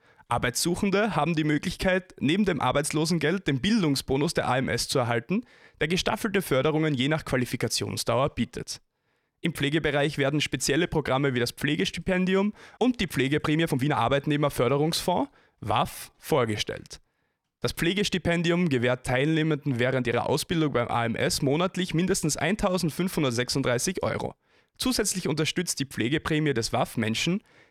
Arbeitssuchende haben die Möglichkeit, neben dem Arbeitslosengeld den Bildungsbonus der AMS zu erhalten, der gestaffelte Förderungen je nach Qualifikationsdauer bietet. Im Pflegebereich werden spezielle Programme wie das Pflegestipendium und die Pflegeprämie vom Wiener Arbeitnehmerförderungsfonds, WAF, vorgestellt. Das Pflegestipendium gewährt Teilnehmenden während ihrer Ausbildung beim AMS monatlich mindestens 1.536 Euro. Zusätzlich unterstützt die Pflegeprämie des WAF Menschen,